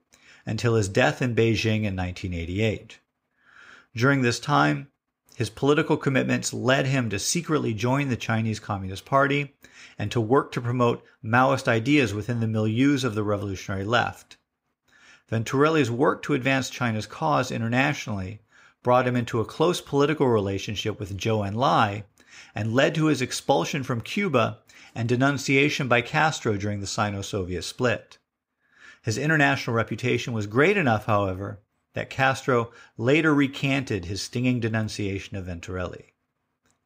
until his death in Beijing in 1988. During this time, his political commitments led him to secretly join the Chinese Communist Party and to work to promote Maoist ideas within the milieus of the revolutionary left. Venturelli's work to advance China's cause internationally brought him into a close political relationship with Zhou Enlai and led to his expulsion from Cuba and denunciation by Castro during the Sino-Soviet split. His international reputation was great enough, however, that Castro later recanted his stinging denunciation of Venturelli.